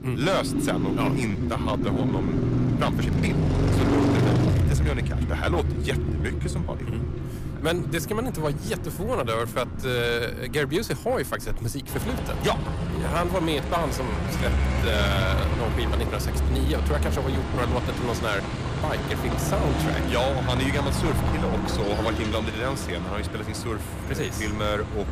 löst sen och, ja. och inte hade honom framför sig på bild, så låter det väldigt lite som Johnny Cash. Det här låter jättemycket som Buddy Holly. Mm. Men det ska man inte vara jätteförvånad över för att Gary Busey har ju faktiskt ett musikförflutet. Ja! Han var med i ett band som släppte någon skiva 1969 och tror jag kanske har gjort några låtar till någon sån här bikerfilm soundtrack. Ja, och han är ju gammal surfkille också och ja. har varit inblandad i den scenen. Han har ju spelat sin surffilmer